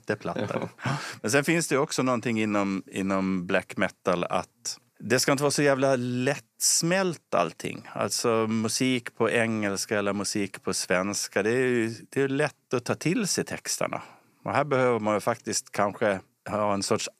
plattare. Ja. Men sen finns det också någonting inom, inom black metal. Att Det ska inte vara så jävla lättsmält, allting. Alltså Musik på engelska eller musik på svenska... Det är ju det är lätt att ta till sig texterna. Och här behöver man ju faktiskt kanske ha en sorts eh,